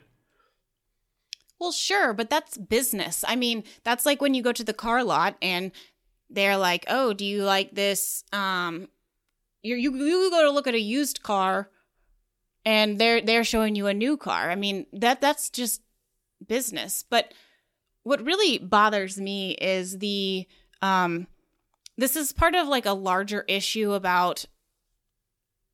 Well, sure, but that's business. I mean, that's like when you go to the car lot and they're like, "Oh, do you like this?" Um, you, you you go to look at a used car, and they're they're showing you a new car. I mean, that that's just business. But what really bothers me is the. Um, this is part of like a larger issue about